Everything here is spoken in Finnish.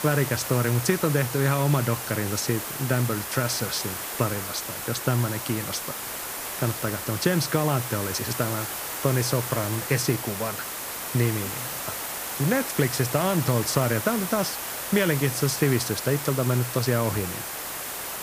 värikäs story. Mutta siitä on tehty ihan oma dokkarinsa siitä Danbury sin tarinasta. Että jos tämmöinen kiinnostaa, niin kannattaa katsoa. Mut James Galante oli siis tämän Toni Sopranon esikuvan nimi. Netflixistä Untold-sarja. Tämä oli taas mielenkiintoista sivistystä. Itseltä mennyt tosiaan ohi, niin